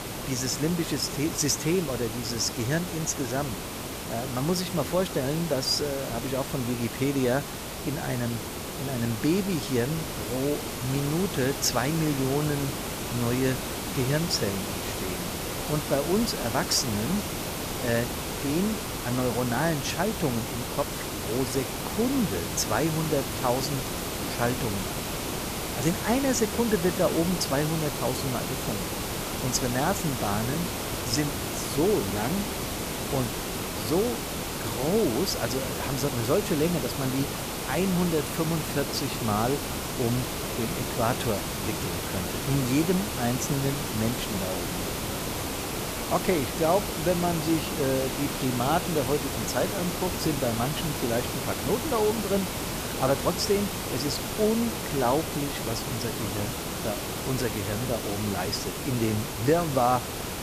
dieses limbische System oder dieses Gehirn insgesamt. Man muss sich mal vorstellen, das äh, habe ich auch von Wikipedia, in einem, in einem Babyhirn pro Minute zwei Millionen neue Gehirnzellen entstehen. Und bei uns Erwachsenen äh, gehen an neuronalen Schaltungen im Kopf pro Sekunde 200.000 Schaltungen ab. Also in einer Sekunde wird da oben 200.000 mal gefunkt. Unsere Nervenbahnen sind so lang und... So groß, also haben sie eine solche Länge, dass man die 145 mal um den Äquator wickeln könnte. In jedem einzelnen Menschen da oben drin. Okay, ich glaube, wenn man sich äh, die Primaten der heutigen Zeit anguckt, sind bei manchen vielleicht ein paar Knoten da oben drin. Aber trotzdem, es ist unglaublich, was unser Gehirn da, unser Gehirn da oben leistet. In dem Wirrwarr,